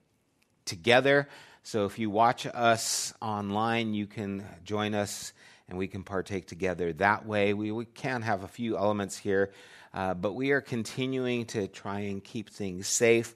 together. So if you watch us online, you can join us and we can partake together that way. We, we can have a few elements here, uh, but we are continuing to try and keep things safe.